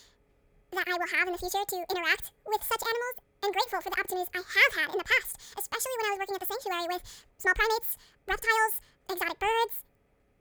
that I will have in the future to interact with such animals and grateful for the opportunities I have had in the past especially when I was working at the sanctuary with small primates reptiles exotic birds